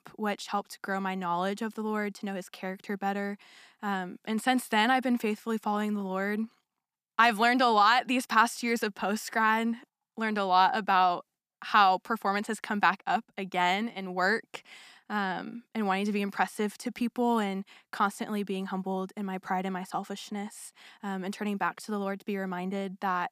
which helped grow my knowledge of the Lord to know his character better. Um, and since then, I've been faithfully following the Lord. I've learned a lot these past years of post grad, learned a lot about how performance has come back up again in work. Um, and wanting to be impressive to people and constantly being humbled in my pride and my selfishness, um, and turning back to the Lord to be reminded that